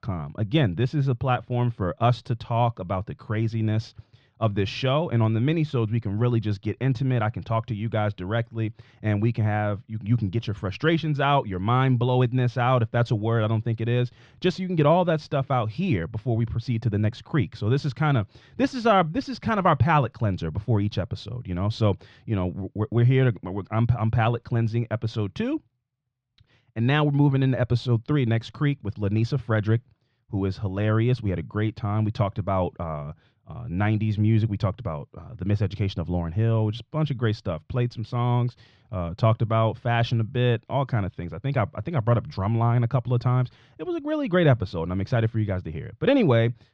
Again, this is a platform for us to talk about the craziness of this show and on the mini shows we can really just get intimate i can talk to you guys directly and we can have you, you can get your frustrations out your mind this out if that's a word i don't think it is just so you can get all that stuff out here before we proceed to the next creek so this is kind of this is our this is kind of our palate cleanser before each episode you know so you know we're, we're here to, we're, I'm, I'm palate cleansing episode two and now we're moving into episode three next creek with Lanisa frederick who is hilarious we had a great time we talked about uh uh, 90s music. We talked about uh, the miseducation of Lauren Hill, just a bunch of great stuff. Played some songs, uh, talked about fashion a bit, all kinds of things. I think I, I think I brought up drumline a couple of times. It was a really great episode, and I'm excited for you guys to hear it. But anyway,